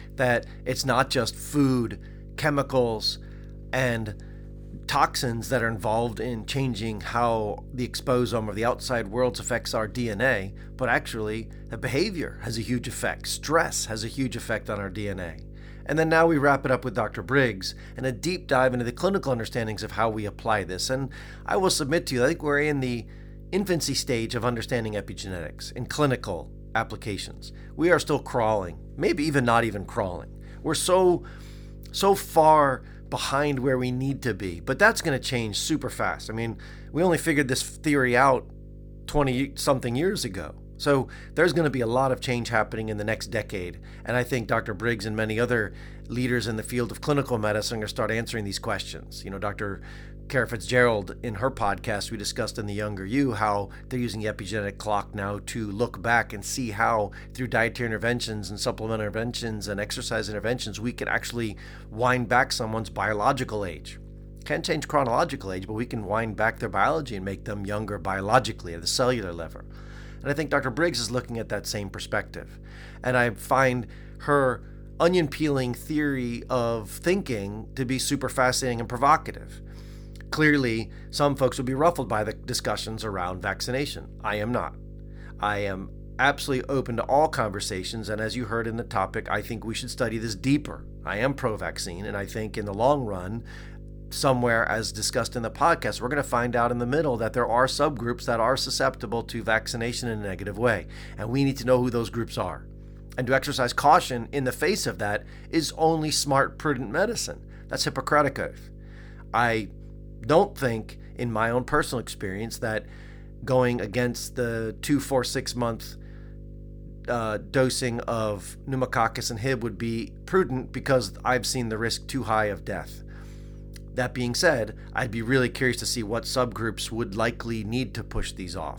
that it's not just food, chemicals, and toxins that are involved in changing how the exposome or the outside world affects our DNA but actually the behavior has a huge effect stress has a huge effect on our DNA and then now we wrap it up with Dr. Briggs and a deep dive into the clinical understandings of how we apply this and I will submit to you I think we're in the infancy stage of understanding epigenetics in clinical applications we are still crawling maybe even not even crawling we're so so far Behind where we need to be. But that's going to change super fast. I mean, we only figured this theory out 20 something years ago. So there's going to be a lot of change happening in the next decade. And I think Dr. Briggs and many other leaders in the field of clinical medicine are going to start answering these questions. You know, Dr kara fitzgerald in her podcast we discussed in the younger you how they're using the epigenetic clock now to look back and see how through dietary interventions and supplement interventions and exercise interventions we could actually wind back someone's biological age can't change chronological age but we can wind back their biology and make them younger biologically at the cellular level and i think dr briggs is looking at that same perspective and i find her onion peeling theory of thinking to be super fascinating and provocative Clearly, some folks will be ruffled by the discussions around vaccination. I am not. I am absolutely open to all conversations. And as you heard in the topic, I think we should study this deeper. I am pro-vaccine, and I think in the long run, somewhere as discussed in the podcast, we're going to find out in the middle that there are subgroups that are susceptible to vaccination in a negative way, and we need to know who those groups are, and to exercise caution in the face of that is only smart, prudent medicine. That's Hippocratic oath. I. Don't think in my own personal experience that going against the two, four, six-month uh, dosing of pneumococcus and Hib would be prudent because I've seen the risk too high of death. That being said, I'd be really curious to see what subgroups would likely need to push these